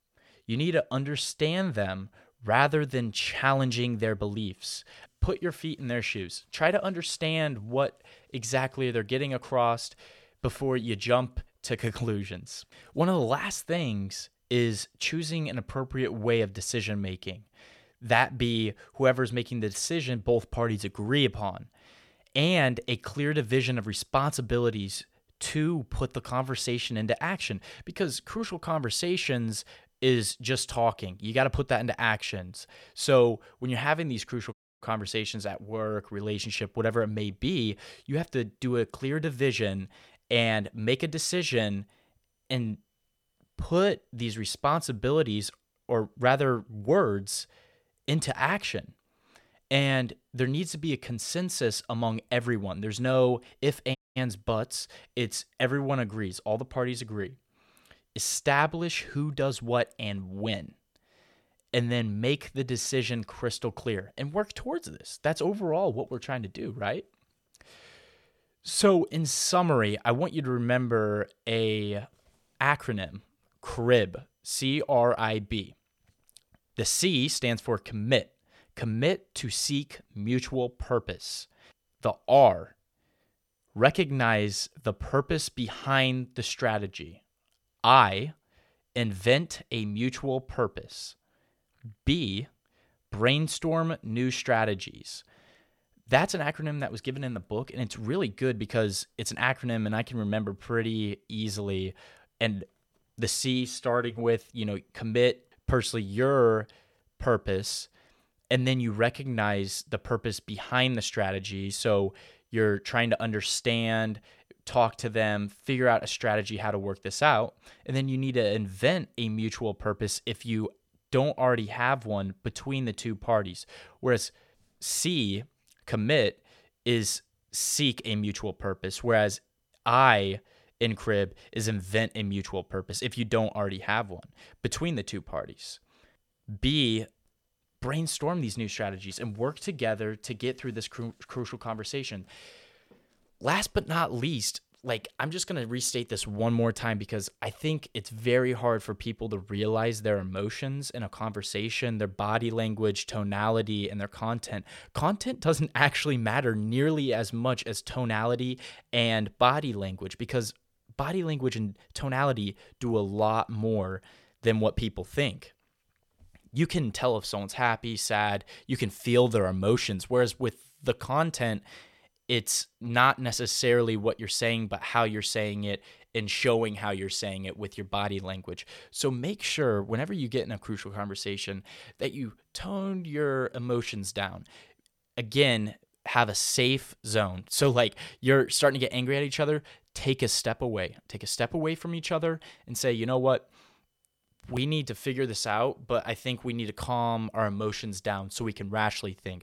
you need to understand them rather than challenging their beliefs. Put your feet in their shoes. Try to understand what exactly they're getting across before you jump to conclusions. One of the last things is choosing an appropriate way of decision making that be, whoever's making the decision, both parties agree upon, and a clear division of responsibilities to put the conversation into action because crucial conversations. Is just talking. You got to put that into actions. So when you're having these crucial conversations at work, relationship, whatever it may be, you have to do a clear division and make a decision and put these responsibilities or rather words into action. And there needs to be a consensus among everyone. There's no if, ands, buts. It's everyone agrees, all the parties agree establish who does what and when and then make the decision crystal clear and work towards this that's overall what we're trying to do right so in summary i want you to remember a acronym crib c-r-i-b the c stands for commit commit to seek mutual purpose the r recognize the purpose behind the strategy I, invent a mutual purpose. B, brainstorm new strategies. That's an acronym that was given in the book, and it's really good because it's an acronym and I can remember pretty easily. And the C starting with, you know, commit personally your purpose, and then you recognize the purpose behind the strategy. So you're trying to understand. Talk to them, figure out a strategy how to work this out. And then you need to invent a mutual purpose if you don't already have one between the two parties. Whereas C, commit, is seek a mutual purpose. Whereas I, in crib, is invent a mutual purpose if you don't already have one between the two parties. B, brainstorm these new strategies and work together to get through this crucial conversation. Last but not least, like I'm just going to restate this one more time because I think it's very hard for people to realize their emotions in a conversation, their body language, tonality, and their content. Content doesn't actually matter nearly as much as tonality and body language because body language and tonality do a lot more than what people think. You can tell if someone's happy, sad, you can feel their emotions, whereas with the content, it's not necessarily what you're saying, but how you're saying it and showing how you're saying it with your body language. So make sure whenever you get in a crucial conversation that you tone your emotions down. Again, have a safe zone. So, like you're starting to get angry at each other, take a step away. Take a step away from each other and say, you know what? we need to figure this out but i think we need to calm our emotions down so we can rationally